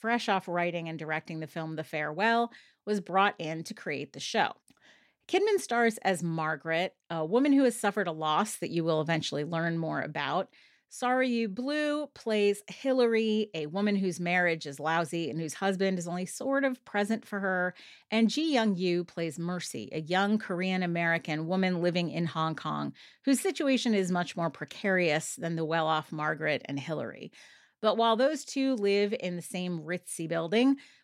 off writing and directing the film The Farewell, was brought in to create the show. Kidman stars as Margaret, a woman who has suffered a loss that you will eventually learn more about. Saru you Blue plays Hillary, a woman whose marriage is lousy and whose husband is only sort of present for her. And Ji Young Yu plays Mercy, a young Korean American woman living in Hong Kong, whose situation is much more precarious than the well off Margaret and Hillary. But while those two live in the same ritzy building,